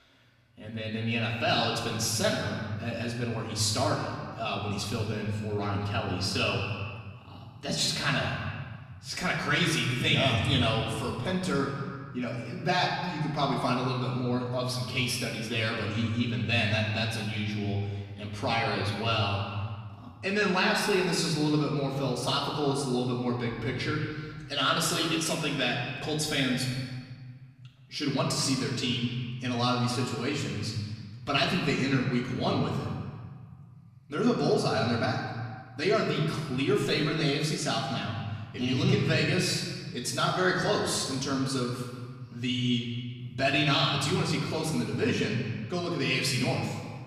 and then in the nfl it's been center has been where he started uh, when he's filled in for ryan kelly so uh, that's just kind of it's kind of crazy to think yeah. you know for penter you know that you could probably find a little bit more of some case studies there but e- even then that, that's unusual and prior as well uh, and then lastly and this is a little bit more philosophical is a little bit more big picture and honestly, it's something that Colts fans should want to see their team in a lot of these situations. But I think they enter week one with it. There's a bullseye on their back. They are the clear favorite in the AFC South now. If mm-hmm. you look in Vegas, it's not very close in terms of the betting odds. You want to see close in the division, go look at the AFC North.